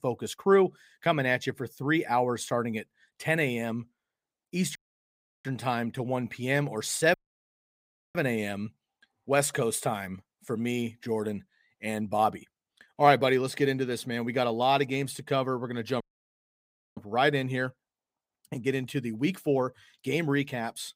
focus crew coming at you for three hours starting at 10 a.m eastern time to 1 p.m or 7 a.m West Coast time for me, Jordan, and Bobby. All right, buddy, let's get into this, man. We got a lot of games to cover. We're going to jump right in here and get into the week four game recaps